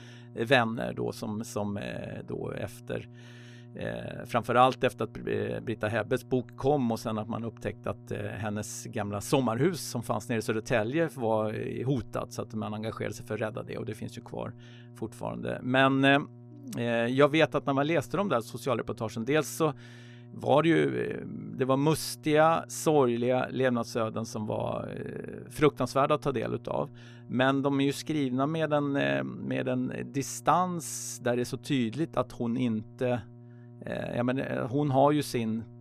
vänner då som, som då efter Eh, framförallt efter att Britta Hebbes bok kom och sen att man upptäckte att eh, hennes gamla sommarhus som fanns nere i Södertälje var eh, hotat så att man engagerade sig för att rädda det och det finns ju kvar fortfarande. Men eh, jag vet att när man läste de där socialreportagen, dels så var det ju det var mustiga, sorgliga levnadsöden som var eh, fruktansvärda att ta del utav. Men de är ju skrivna med en, med en distans där det är så tydligt att hon inte Ja, men hon har ju sin